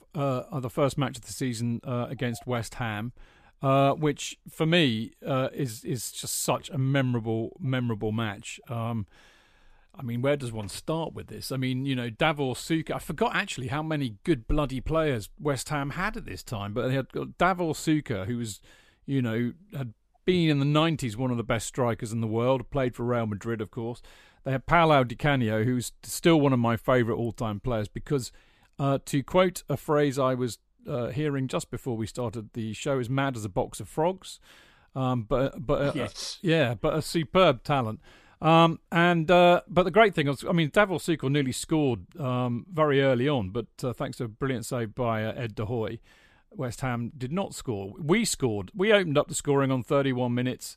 uh, the first match of the season uh, against West Ham. Uh, which, for me, uh, is is just such a memorable, memorable match. Um, I mean, where does one start with this? I mean, you know, Davos Suka. I forgot, actually, how many good bloody players West Ham had at this time, but they had Davos Suka, who was, you know, had been in the 90s one of the best strikers in the world, played for Real Madrid, of course. They had Paolo DiCanio, Canio, who's still one of my favourite all-time players because, uh, to quote a phrase I was, uh, hearing just before we started the show is mad as a box of frogs um but but uh, yes uh, yeah but a superb talent um and uh but the great thing was, i mean Davil sequel nearly scored um, very early on but uh, thanks to a brilliant save by uh, ed de hoy west ham did not score we scored we opened up the scoring on 31 minutes